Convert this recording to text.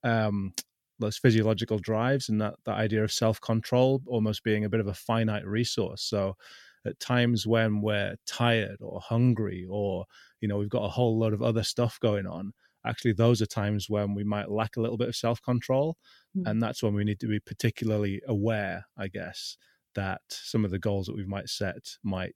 um, those physiological drives and that that idea of self-control almost being a bit of a finite resource. So, at times when we're tired or hungry, or you know, we've got a whole lot of other stuff going on. Actually, those are times when we might lack a little bit of self-control, and that's when we need to be particularly aware. I guess that some of the goals that we might set